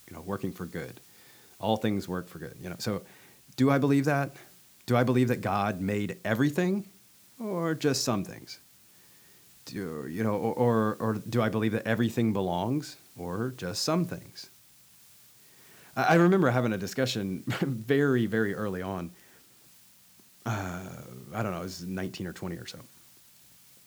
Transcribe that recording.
you know working for good all things work for good you know so do i believe that do i believe that god made everything or just some things do, you know or or do I believe that everything belongs or just some things? I remember having a discussion very very early on uh, I don't know I was 19 or 20 or so.